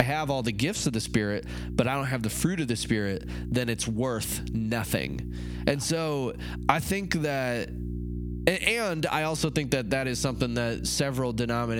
I have all the gifts of the spirit, but I don't have the fruit of the spirit, then it's worth nothing. And so, I think that, and I also think that that is something that several